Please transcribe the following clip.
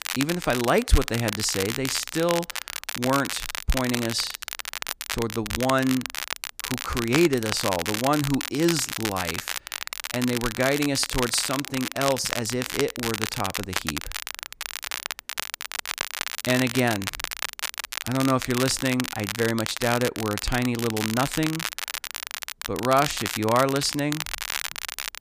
even if I liked what they had to say, they still weren't pointing us toward the one who created us all, the one who is life and they were guiding us towards something else as if it were the top of the heap and again i don't know if you're listening i very much doubt it we're a tiny little nothing but rush if you are listening